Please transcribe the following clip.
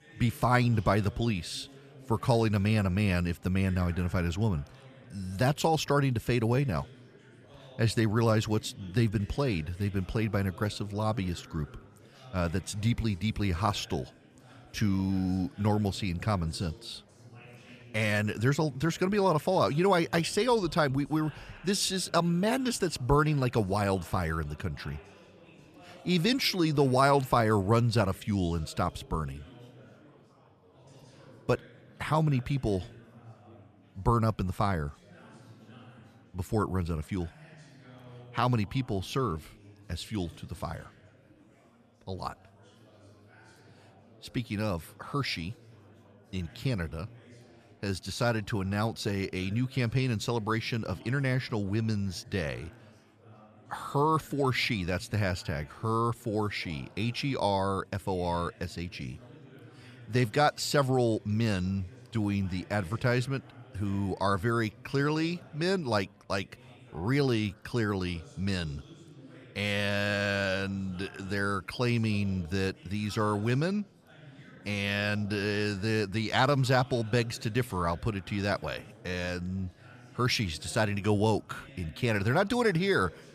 be fined by the police for calling a man a man if the man now identified as a woman. That's all starting to fade away now as they realize what's they've been played. They've been played by an aggressive lobbyist group. Uh, that's deeply, deeply hostile to normalcy and common sense. And there's a, there's going to be a lot of fallout. You know, I, I say all the time we we're this is a madness that's burning like a wildfire in the country. Eventually, the wildfire runs out of fuel and stops burning. But how many people burn up in the fire before it runs out of fuel? How many people serve as fuel to the fire? A lot speaking of hershey in canada has decided to announce a, a new campaign in celebration of international women's day her for she that's the hashtag her for she h-e-r-f-o-r-s-h-e they've got several men doing the advertisement who are very clearly men like like really clearly men and they're claiming that these are women, and uh, the, the Adam's apple begs to differ. I'll put it to you that way. And Hershey's deciding to go woke in Canada. They're not doing it here,